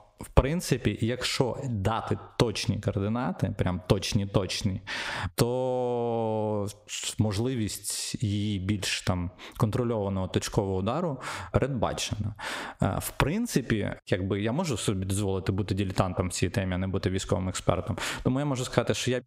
в принципі, якщо дати точні координати, прям точні-точні, то можливість її більш там Контрольованого точкового удару радбачено, в принципі, якби я можу собі дозволити бути ділітантом а не бути військовим експертом. Тому я можу сказати, що я